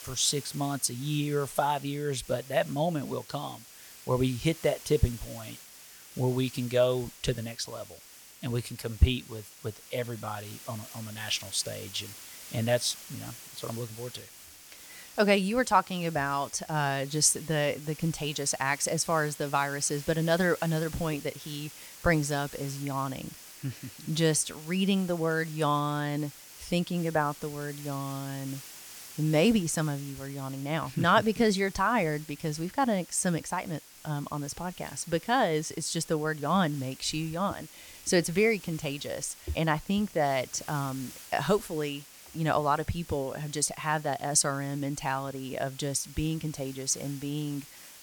for 6 months a year 5 years but that moment will come where we hit that tipping point where we can go to the next level and we can compete with with everybody on a, on a national stage and and that's you know that's what I'm looking forward to okay you were talking about uh, just the the contagious acts as far as the viruses but another another point that he brings up is yawning just reading the word yawn thinking about the word yawn maybe some of you are yawning now not because you're tired because we've got an, some excitement. Um, on this podcast because it's just the word yawn makes you yawn so it's very contagious and i think that um, hopefully you know a lot of people have just have that srm mentality of just being contagious and being